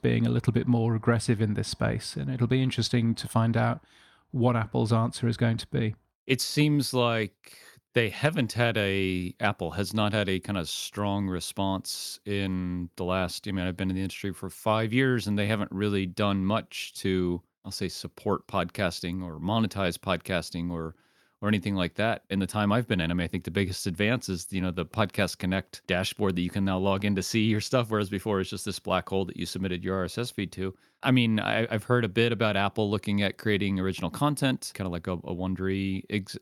being a little bit more aggressive in this space and it'll be interesting to find out what Apple's answer is going to be. It seems like they haven't had a Apple has not had a kind of strong response in the last I mean I've been in the industry for 5 years and they haven't really done much to I'll say support podcasting or monetize podcasting or or anything like that in the time i've been in i mean i think the biggest advance is you know the podcast connect dashboard that you can now log in to see your stuff whereas before it's just this black hole that you submitted your rss feed to i mean I, i've heard a bit about apple looking at creating original content kind of like a, a wondery ex-